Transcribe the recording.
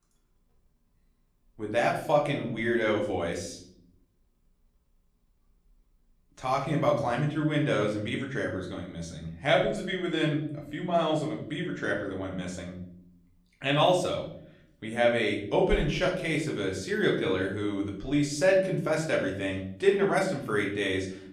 with that fucking weirdo voice, talking about climbing through windows and beaver trappers going missing, happens to be within a few miles of a beaver trapper that went missing, and also we have a open and shut case of a serial killer who the police said confessed everything, didn't arrest him for 8 days,